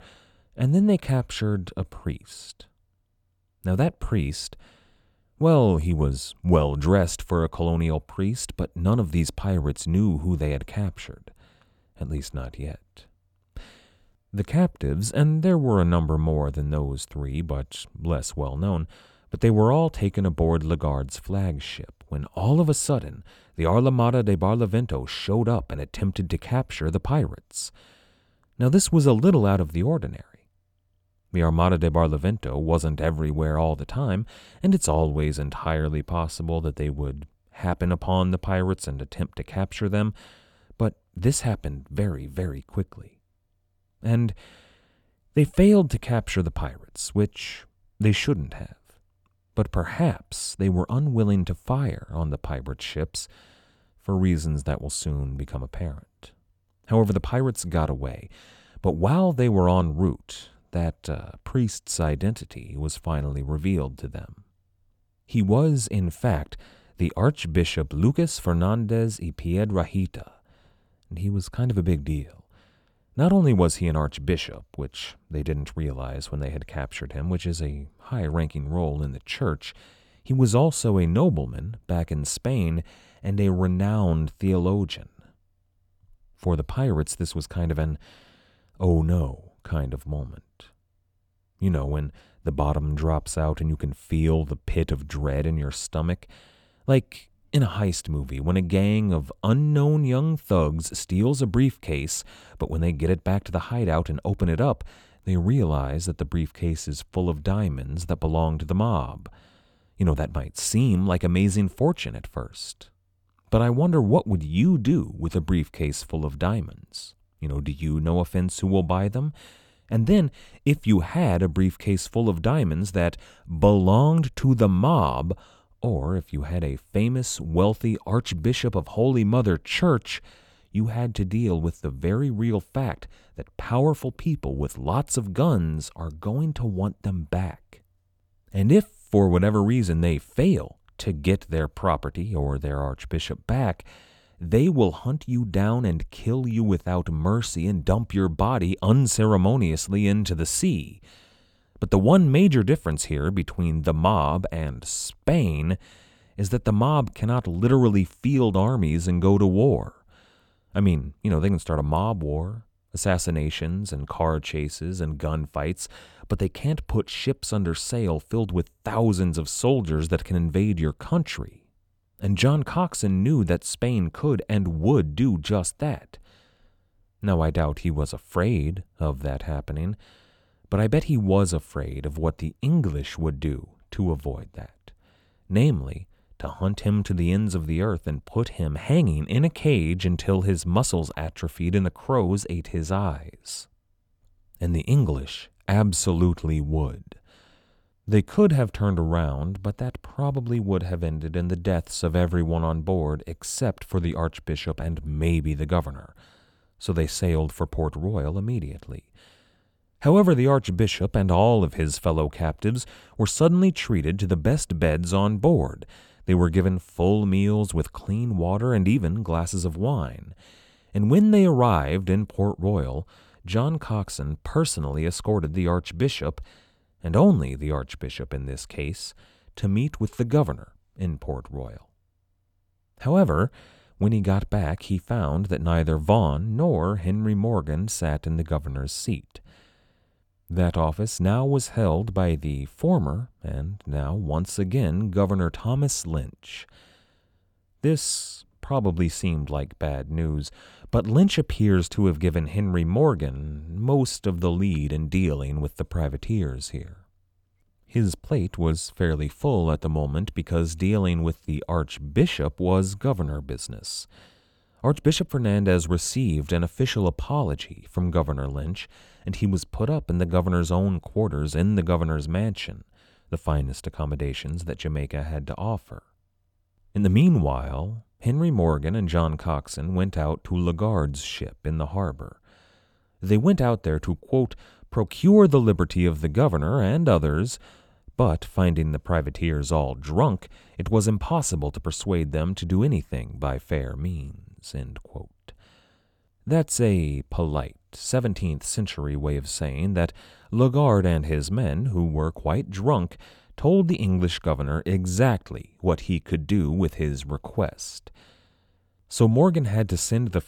and then they captured a priest. Now, that priest well, he was well dressed for a colonial priest, but none of these pirates knew who they had captured, at least not yet. The captives, and there were a number more than those three, but less well-known, but they were all taken aboard Lagarde's flagship, when all of a sudden, the Armada de Barlavento showed up and attempted to capture the pirates. Now, this was a little out of the ordinary. The Armada de Barlavento wasn't everywhere all the time, and it's always entirely possible that they would happen upon the pirates and attempt to capture them, but this happened very, very quickly. And they failed to capture the pirates, which they shouldn't have. But perhaps they were unwilling to fire on the pirate ships, for reasons that will soon become apparent. However, the pirates got away. But while they were en route, that uh, priest's identity was finally revealed to them. He was, in fact, the Archbishop Lucas Fernández y Piedrahita, and he was kind of a big deal. Not only was he an archbishop, which they didn't realize when they had captured him, which is a high ranking role in the church, he was also a nobleman back in Spain and a renowned theologian. For the pirates this was kind of an oh no kind of moment. You know, when the bottom drops out and you can feel the pit of dread in your stomach? Like in a heist movie, when a gang of unknown young thugs steals a briefcase, but when they get it back to the hideout and open it up, they realize that the briefcase is full of diamonds that belonged to the mob. You know, that might seem like amazing fortune at first. But I wonder what would you do with a briefcase full of diamonds? You know, do you know offense who will buy them? And then, if you had a briefcase full of diamonds that belonged to the mob, or if you had a famous, wealthy Archbishop of Holy Mother Church, you had to deal with the very real fact that powerful people with lots of guns are going to want them back. And if, for whatever reason, they fail to get their property or their Archbishop back, they will hunt you down and kill you without mercy and dump your body unceremoniously into the sea. But the one major difference here between the mob and Spain is that the mob cannot literally field armies and go to war. I mean, you know, they can start a mob war, assassinations and car chases and gunfights, but they can't put ships under sail filled with thousands of soldiers that can invade your country. And John Coxon knew that Spain could and would do just that. Now, I doubt he was afraid of that happening. But I bet he was afraid of what the English would do to avoid that. Namely, to hunt him to the ends of the earth and put him hanging in a cage until his muscles atrophied and the crows ate his eyes. And the English absolutely would. They could have turned around, but that probably would have ended in the deaths of everyone on board except for the Archbishop and maybe the Governor. So they sailed for Port Royal immediately, However, the Archbishop and all of his fellow captives were suddenly treated to the best beds on board; they were given full meals with clean water and even glasses of wine; and when they arrived in Port Royal, john Coxon personally escorted the Archbishop, and only the Archbishop in this case, to meet with the Governor in Port Royal. However, when he got back he found that neither Vaughan nor Henry Morgan sat in the Governor's seat. That office now was held by the former and now once again Governor Thomas Lynch. This probably seemed like bad news, but Lynch appears to have given Henry Morgan most of the lead in dealing with the privateers here. His plate was fairly full at the moment because dealing with the archbishop was governor business. Archbishop Fernandez received an official apology from Governor Lynch, and he was put up in the Governor's own quarters in the Governor's Mansion, the finest accommodations that Jamaica had to offer. In the meanwhile, Henry Morgan and John Coxon went out to Lagarde's ship in the harbor. They went out there to quote, procure the liberty of the Governor and others, but finding the privateers all drunk, it was impossible to persuade them to do anything by fair means. End quote. That's a polite, seventeenth century way of saying that Lagarde and his men, who were quite drunk, told the English governor exactly what he could do with his request. So Morgan had to send the